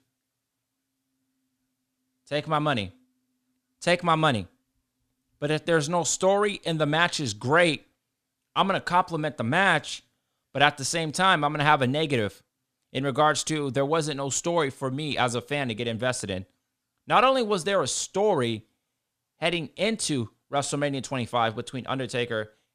Take my money. Take my money. But if there's no story and the match is great, I'm going to compliment the match. But at the same time, I'm going to have a negative in regards to there wasn't no story for me as a fan to get invested in. Not only was there a story heading into WrestleMania 25 between Undertaker